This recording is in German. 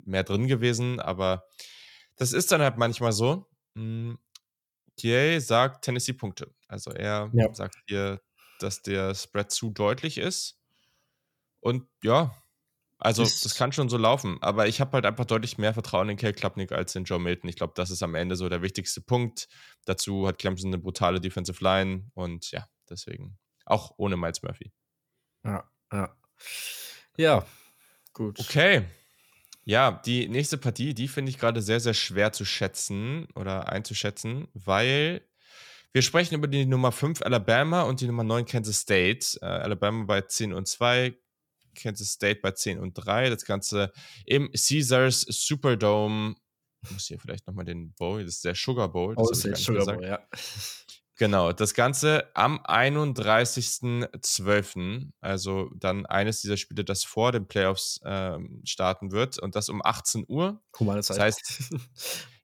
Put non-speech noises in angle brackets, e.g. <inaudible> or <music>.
mehr drin gewesen. Aber das ist dann halt manchmal so. Jay sagt Tennessee Punkte. Also er ja. sagt hier, dass der Spread zu deutlich ist. Und ja. Also, das kann schon so laufen, aber ich habe halt einfach deutlich mehr Vertrauen in Kelly Klapnick als in Joe Milton. Ich glaube, das ist am Ende so der wichtigste Punkt. Dazu hat Clemson eine brutale Defensive Line und ja, deswegen auch ohne Miles Murphy. Ja, ja. Ja, gut. Okay. Ja, die nächste Partie, die finde ich gerade sehr, sehr schwer zu schätzen oder einzuschätzen, weil wir sprechen über die Nummer 5 Alabama und die Nummer 9 Kansas State. Äh, Alabama bei 10 und 2. Kansas State bei 10 und 3. Das Ganze im Caesars Superdome. Ich muss hier vielleicht nochmal den Bowl, das ist der Sugar Bowl. Das oh, Sugar Bowl ja. Genau, das Ganze am 31.12. Also dann eines dieser Spiele, das vor den Playoffs ähm, starten wird und das um 18 Uhr. Humane Zeit. Das heißt... <laughs>